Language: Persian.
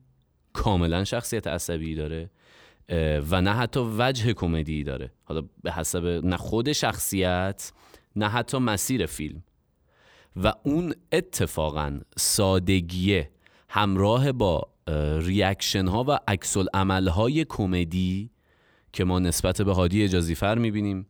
کاملا شخصیت عصبی داره و نه حتی وجه کمدی داره حالا به حسب نه خود شخصیت نه حتی مسیر فیلم و اون اتفاقا سادگیه همراه با ریاکشن ها و اکسل عمل های کمدی که ما نسبت به حادی اجازیفر میبینیم